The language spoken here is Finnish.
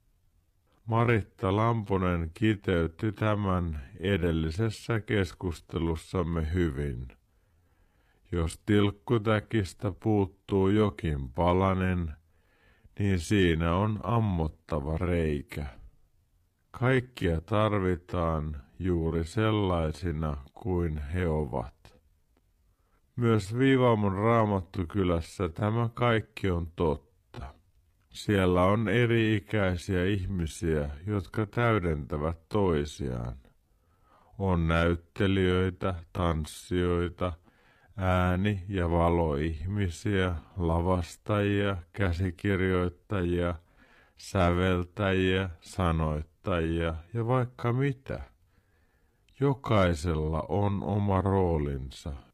Maritta Lamponen kiteytti tämän edellisessä keskustelussamme hyvin. Jos tilkkutäkistä puuttuu jokin palanen, niin siinä on ammottava reikä. Kaikkia tarvitaan juuri sellaisina kuin he ovat. Myös Viivamon raamattukylässä tämä kaikki on totta. Siellä on eri-ikäisiä ihmisiä, jotka täydentävät toisiaan. On näyttelijöitä, tanssijoita, ääni- ja valoihmisiä, lavastajia, käsikirjoittajia, säveltäjiä, sanoittajia ja vaikka mitä. Jokaisella on oma roolinsa.